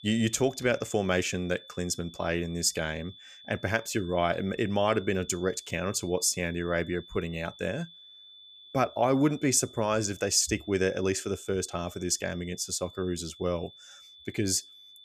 You, you talked about the formation that Klinsman played in this game, and perhaps you're right. It might have been a direct counter to what Saudi Arabia are putting out there, but I wouldn't be surprised if they stick with it, at least for the first half of this game against the Socceroos as well. Because